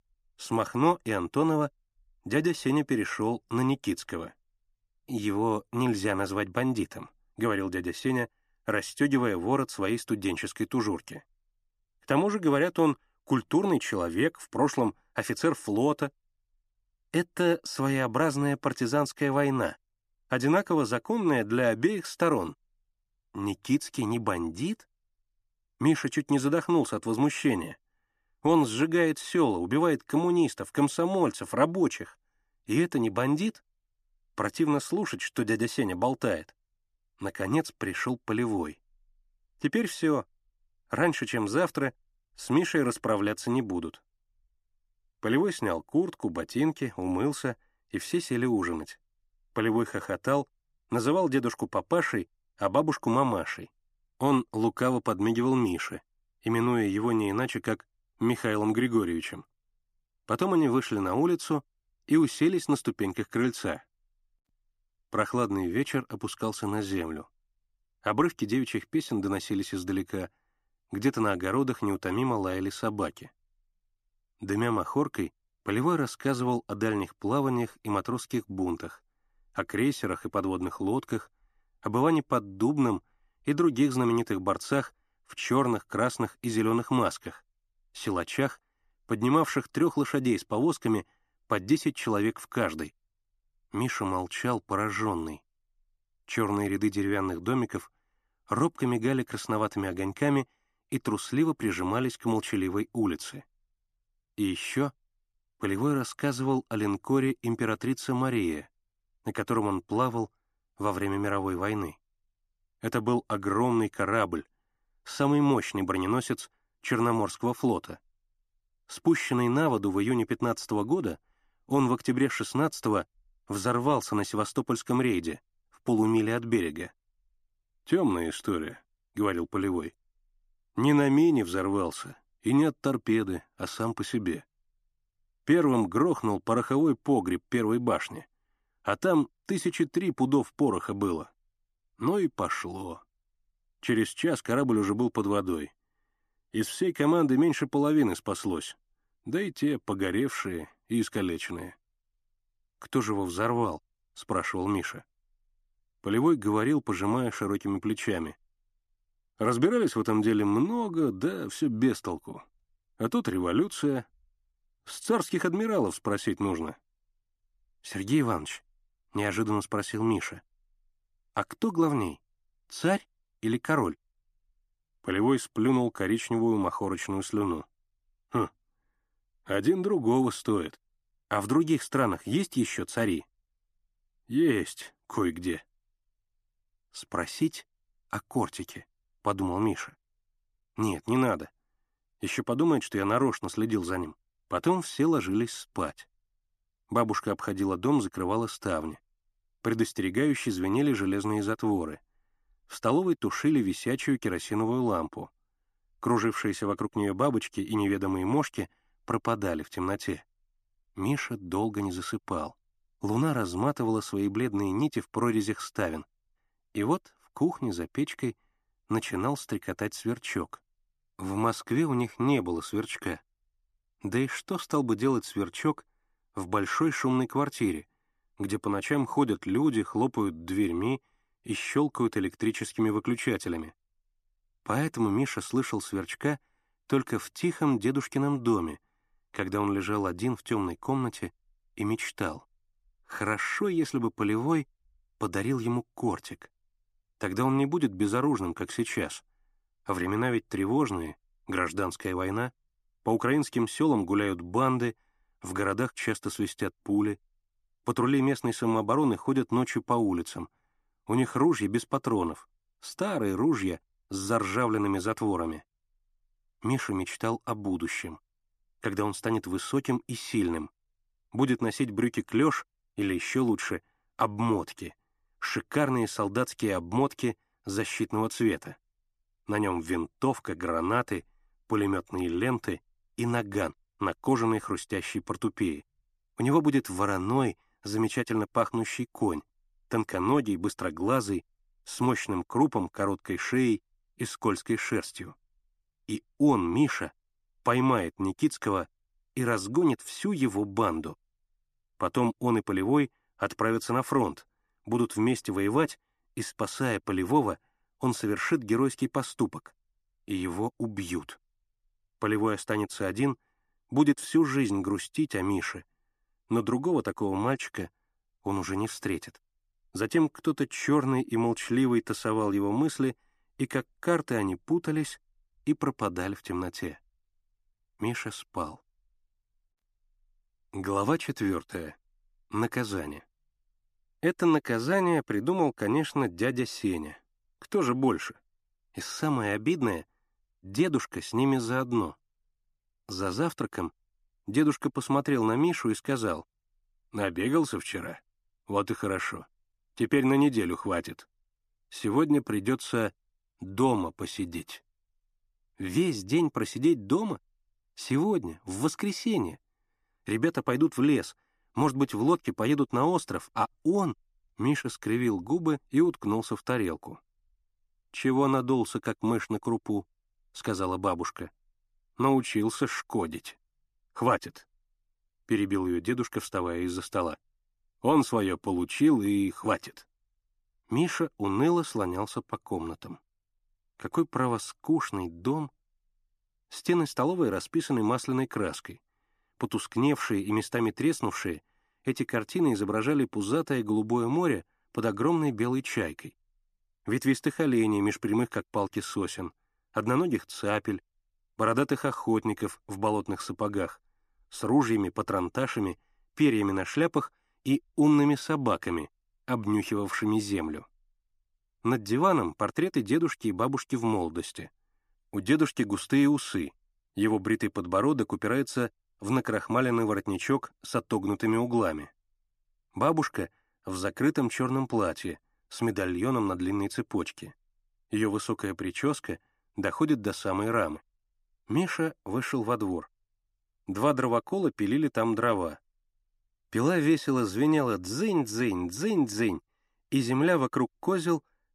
С Махно и Антонова дядя Сеня перешел на Никитского. «Его нельзя назвать бандитом», — говорил дядя Сеня, расстегивая ворот своей студенческой тужурки. «К тому же, говорят, он культурный человек, в прошлом офицер флота. Это своеобразная партизанская война, одинаково законная для обеих сторон. Никитский не бандит?» Миша чуть не задохнулся от возмущения. Он сжигает села, убивает коммунистов, комсомольцев, рабочих. И это не бандит? Противно слушать, что дядя Сеня болтает. Наконец пришел полевой. Теперь все. Раньше, чем завтра, с Мишей расправляться не будут. Полевой снял куртку, ботинки, умылся, и все сели ужинать. Полевой хохотал, называл дедушку папашей, а бабушку мамашей. Он лукаво подмигивал Мише, именуя его не иначе, как Михаилом Григорьевичем. Потом они вышли на улицу и уселись на ступеньках крыльца. Прохладный вечер опускался на землю. Обрывки девичьих песен доносились издалека. Где-то на огородах неутомимо лаяли собаки. Дымя махоркой, Полевой рассказывал о дальних плаваниях и матросских бунтах, о крейсерах и подводных лодках, о бывании под Дубным и других знаменитых борцах в черных, красных и зеленых масках силачах, поднимавших трех лошадей с повозками по десять человек в каждой. Миша молчал пораженный. Черные ряды деревянных домиков робко мигали красноватыми огоньками и трусливо прижимались к молчаливой улице. И еще Полевой рассказывал о линкоре императрица Мария, на котором он плавал во время мировой войны. Это был огромный корабль, самый мощный броненосец Черноморского флота. Спущенный на воду в июне 15 -го года, он в октябре 16 взорвался на Севастопольском рейде в полумиле от берега. «Темная история», — говорил Полевой. «Не на мине взорвался, и не от торпеды, а сам по себе. Первым грохнул пороховой погреб первой башни, а там тысячи три пудов пороха было. Ну и пошло. Через час корабль уже был под водой. Из всей команды меньше половины спаслось. Да и те погоревшие и искалеченные. «Кто же его взорвал?» — спрашивал Миша. Полевой говорил, пожимая широкими плечами. «Разбирались в этом деле много, да все без толку. А тут революция. С царских адмиралов спросить нужно». «Сергей Иванович», — неожиданно спросил Миша, «а кто главней, царь или король?» Полевой сплюнул коричневую махорочную слюну. «Хм, один другого стоит. А в других странах есть еще цари?» «Есть кое-где». «Спросить о кортике», — подумал Миша. «Нет, не надо. Еще подумает, что я нарочно следил за ним». Потом все ложились спать. Бабушка обходила дом, закрывала ставни. Предостерегающе звенели железные затворы в столовой тушили висячую керосиновую лампу. Кружившиеся вокруг нее бабочки и неведомые мошки пропадали в темноте. Миша долго не засыпал. Луна разматывала свои бледные нити в прорезях ставин. И вот в кухне за печкой начинал стрекотать сверчок. В Москве у них не было сверчка. Да и что стал бы делать сверчок в большой шумной квартире, где по ночам ходят люди, хлопают дверьми, и щелкают электрическими выключателями. Поэтому Миша слышал сверчка только в тихом дедушкином доме, когда он лежал один в темной комнате и мечтал. Хорошо, если бы полевой подарил ему кортик. Тогда он не будет безоружным, как сейчас. А времена ведь тревожные, гражданская война, по украинским селам гуляют банды, в городах часто свистят пули, патрули местной самообороны ходят ночью по улицам. У них ружья без патронов. Старые ружья с заржавленными затворами. Миша мечтал о будущем. Когда он станет высоким и сильным. Будет носить брюки клеш или еще лучше, обмотки. Шикарные солдатские обмотки защитного цвета. На нем винтовка, гранаты, пулеметные ленты и наган на кожаной хрустящей портупеи. У него будет вороной, замечательно пахнущий конь, тонконогий, быстроглазый, с мощным крупом, короткой шеей и скользкой шерстью. И он, Миша, поймает Никитского и разгонит всю его банду. Потом он и полевой отправятся на фронт, будут вместе воевать, и спасая полевого, он совершит геройский поступок, и его убьют. Полевой останется один, будет всю жизнь грустить о Мише, но другого такого мальчика он уже не встретит. Затем кто-то черный и молчливый тасовал его мысли, и как карты они путались и пропадали в темноте. Миша спал. Глава четвертая. Наказание. Это наказание придумал, конечно, дядя Сеня. Кто же больше? И самое обидное — дедушка с ними заодно. За завтраком дедушка посмотрел на Мишу и сказал, «Набегался вчера. Вот и хорошо». Теперь на неделю хватит. Сегодня придется дома посидеть. Весь день просидеть дома? Сегодня, в воскресенье. Ребята пойдут в лес, может быть, в лодке поедут на остров, а он, Миша, скривил губы и уткнулся в тарелку. — Чего надулся, как мышь на крупу? — сказала бабушка. — Научился шкодить. — Хватит! — перебил ее дедушка, вставая из-за стола. Он свое получил и хватит. Миша уныло слонялся по комнатам. Какой правоскушный дом. Стены столовой расписаны масляной краской. Потускневшие и местами треснувшие, эти картины изображали пузатое голубое море под огромной белой чайкой. Ветвистых оленей, межпрямых как палки сосен, одноногих цапель, бородатых охотников в болотных сапогах, с ружьями, патронташами, перьями на шляпах — и умными собаками, обнюхивавшими землю. Над диваном портреты дедушки и бабушки в молодости. У дедушки густые усы, его бритый подбородок упирается в накрахмаленный воротничок с отогнутыми углами. Бабушка в закрытом черном платье с медальоном на длинной цепочке. Ее высокая прическа доходит до самой рамы. Миша вышел во двор. Два дровокола пилили там дрова. Пила весело звенела «дзынь-дзынь», «дзынь-дзынь», и земля вокруг козел